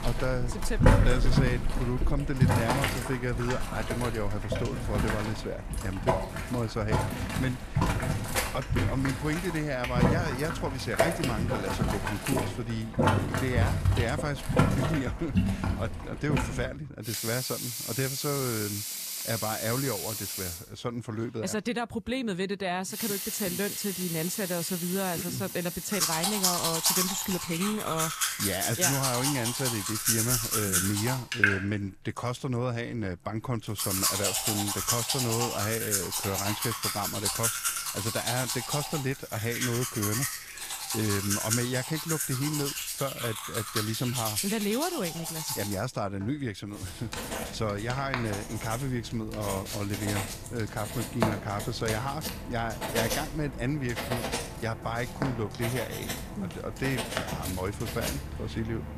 Og der, september. Da jeg så sagde, at kunne du ikke komme det lidt nærmere, så fik jeg at vide, at det måtte jeg jo have forståelse for, det var lidt svært. Jamen, det må jeg så have. Men, og, og min pointe i det her er, bare, at jeg, jeg tror, at vi ser rigtig mange, der lader sig gå konkurs, fordi det er, det er faktisk billigt, og, og det er jo forfærdeligt, at det skal være sådan. Og derfor så. Øh er bare ærgerlig over at det skal være sådan forløbet. Altså er. det der er problemet ved det det er så kan du ikke betale løn til dine ansatte og så videre. Mm. Altså så, eller betale regninger og til dem du skylder penge og ja, altså ja. nu har jeg jo ingen ansatte i det firma uh, mere, uh, men det koster noget at have en bankkonto som erhvervskunden. Det koster noget at have uh, køre regnskabsprogrammer. Det koster altså der er det koster lidt at have noget kørende. Øhm, og med, jeg kan ikke lukke det hele ned, før at, at jeg ligesom har. hvad lever du af, Niklas? Jamen, jeg har startet en ny virksomhed. Så jeg har en en kaffevirksomhed og levere kaffemaskiner og kaffe. Så jeg, har, jeg, jeg er i gang med et andet virksomhed. Jeg har bare ikke kunnet lukke det her af. Mm. Og, og det, det er bare meget frustrerende at se det ud.